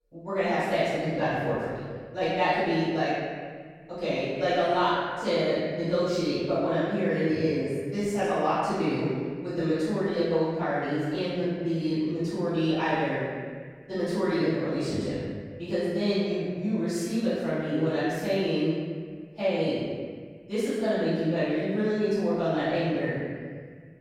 we're going to have sex because you got the fork for me like that could be like okay like a lot to negotiate but what i'm hearing is this has a lot to do with the maturity of both parties and the maturity either the maturity in the relationship because then you you receive it from me when i'm saying hey this is going to make you better you really need to work on that anger